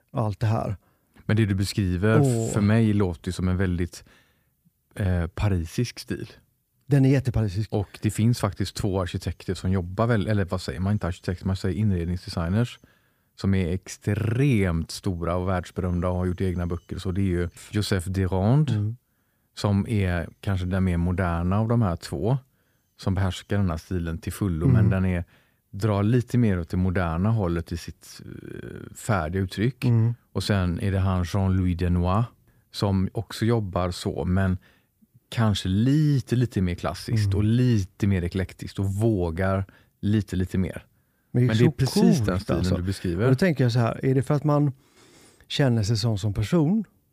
och allt det här. Men det du beskriver och... för mig låter ju som en väldigt eh, parisisk stil. Den är Och det finns faktiskt två arkitekter, som jobbar väl, eller vad säger man, arkitekter man säger inte inredningsdesigners, som är extremt stora och världsberömda och har gjort egna böcker. så Det är ju Joseph Durand mm. som är kanske den mer moderna av de här två. Som behärskar den här stilen till fullo, mm. men den är, drar lite mer åt det moderna hållet i sitt färdiga uttryck. Mm. Och sen är det han Jean-Louis Denois som också jobbar så. Men Kanske lite, lite mer klassiskt mm. och lite mer eklektiskt. Och vågar lite, lite mer. Men det är, men det är så precis den stilen alltså. du beskriver. Och då tänker jag så här. Är det för att man känner sig som som person?